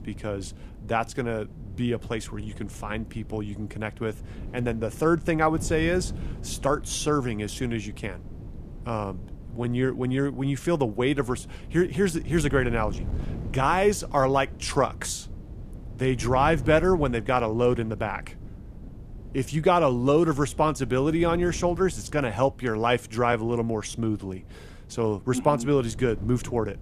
because that's going to be a place where you can find people you can connect with and then the third thing I would say is start serving as soon as you can um, when you're when you're when you feel the weight of res- here here's here's a great analogy guys are like trucks they drive better when they've got a load in the back if you got a load of responsibility on your shoulders it's going to help your life drive a little more smoothly. So, responsibility is mm-hmm. good. Move toward it.